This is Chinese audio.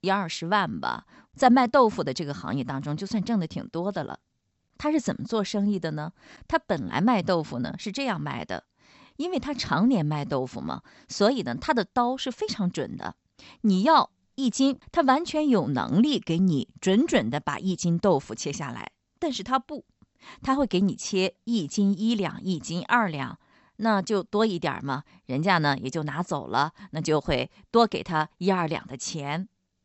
一二十万吧。在卖豆腐的这个行业当中，就算挣得挺多的了。他是怎么做生意的呢？他本来卖豆腐呢，是这样卖的，因为他常年卖豆腐嘛，所以呢，他的刀是非常准的。你要一斤，他完全有能力给你准准的把一斤豆腐切下来。但是他不，他会给你切一斤一两、一斤二两。那就多一点嘛，人家呢也就拿走了，那就会多给他一二两的钱